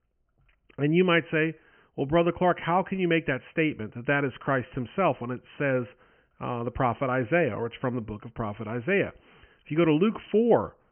And you might say, Well, Brother Clark, how can you make that statement that that is Christ Himself when it says uh, the prophet Isaiah or it's from the book of prophet Isaiah? If you go to Luke 4,